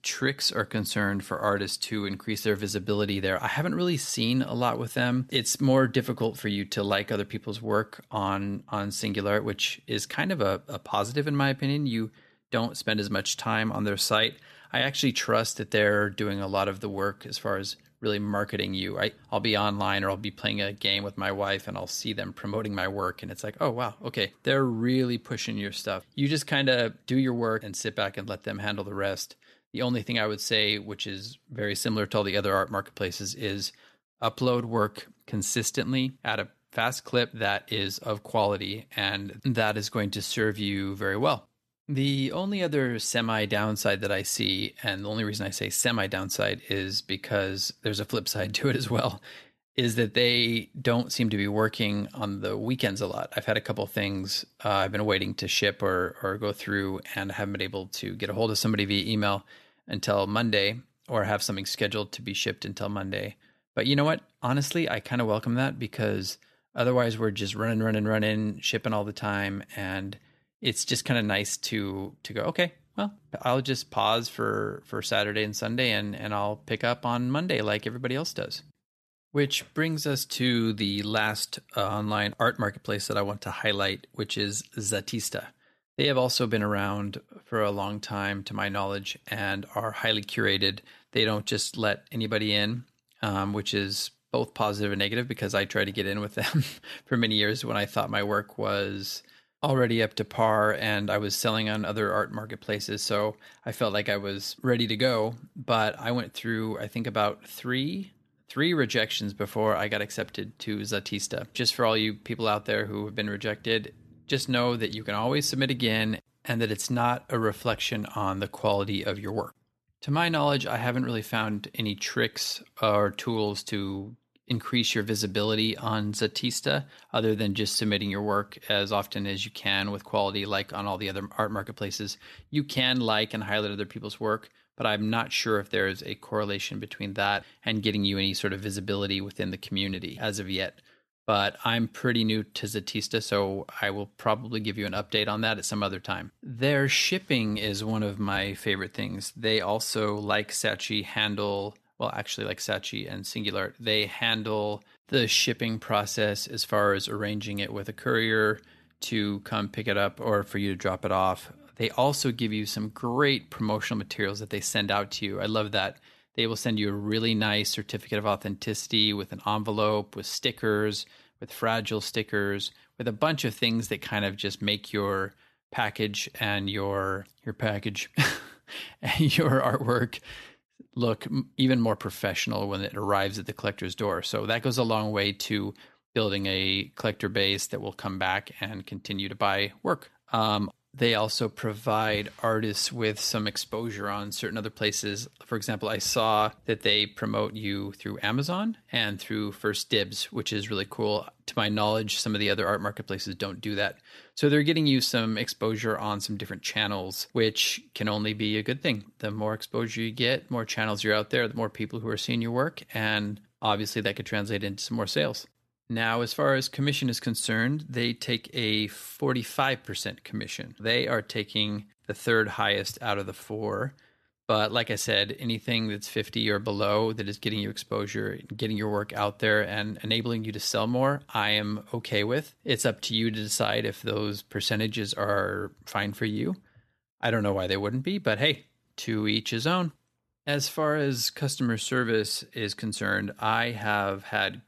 tricks are concerned for artists to increase their visibility there, I haven't really seen a lot with them. It's more difficult for you to like other people's work on, on Singular, which is kind of a, a positive in my opinion. You don't spend as much time on their site. I actually trust that they're doing a lot of the work as far as. Really marketing you. Right? I'll be online or I'll be playing a game with my wife and I'll see them promoting my work. And it's like, oh, wow, okay, they're really pushing your stuff. You just kind of do your work and sit back and let them handle the rest. The only thing I would say, which is very similar to all the other art marketplaces, is upload work consistently at a fast clip that is of quality and that is going to serve you very well the only other semi downside that i see and the only reason i say semi downside is because there's a flip side to it as well is that they don't seem to be working on the weekends a lot i've had a couple of things uh, i've been waiting to ship or, or go through and I haven't been able to get a hold of somebody via email until monday or have something scheduled to be shipped until monday but you know what honestly i kind of welcome that because otherwise we're just running running running shipping all the time and it's just kind of nice to to go, okay, well, I'll just pause for, for Saturday and Sunday and, and I'll pick up on Monday like everybody else does. Which brings us to the last uh, online art marketplace that I want to highlight, which is Zatista. They have also been around for a long time, to my knowledge, and are highly curated. They don't just let anybody in, um, which is both positive and negative because I tried to get in with them for many years when I thought my work was already up to par and i was selling on other art marketplaces so i felt like i was ready to go but i went through i think about three three rejections before i got accepted to zatista just for all you people out there who have been rejected just know that you can always submit again and that it's not a reflection on the quality of your work to my knowledge i haven't really found any tricks or tools to Increase your visibility on Zatista other than just submitting your work as often as you can with quality, like on all the other art marketplaces. You can like and highlight other people's work, but I'm not sure if there's a correlation between that and getting you any sort of visibility within the community as of yet. But I'm pretty new to Zatista, so I will probably give you an update on that at some other time. Their shipping is one of my favorite things. They also, like Satchi, handle. Well, actually, like Sachi and Singular, they handle the shipping process as far as arranging it with a courier to come pick it up or for you to drop it off. They also give you some great promotional materials that they send out to you. I love that they will send you a really nice certificate of authenticity with an envelope with stickers, with fragile stickers, with a bunch of things that kind of just make your package and your your package, and your artwork look even more professional when it arrives at the collector's door so that goes a long way to building a collector base that will come back and continue to buy work um they also provide artists with some exposure on certain other places for example i saw that they promote you through amazon and through first dibs which is really cool to my knowledge some of the other art marketplaces don't do that so they're getting you some exposure on some different channels which can only be a good thing the more exposure you get the more channels you're out there the more people who are seeing your work and obviously that could translate into some more sales now, as far as commission is concerned, they take a 45% commission. They are taking the third highest out of the four. But like I said, anything that's 50 or below that is getting you exposure, getting your work out there and enabling you to sell more, I am okay with. It's up to you to decide if those percentages are fine for you. I don't know why they wouldn't be, but hey, to each his own. As far as customer service is concerned, I have had